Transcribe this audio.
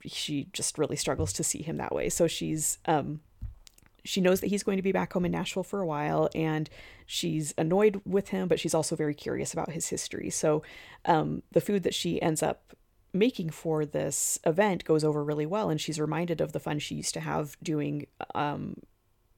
she just really struggles to see him that way. So she's um, she knows that he's going to be back home in Nashville for a while, and she's annoyed with him, but she's also very curious about his history. So um, the food that she ends up making for this event goes over really well, and she's reminded of the fun she used to have doing um,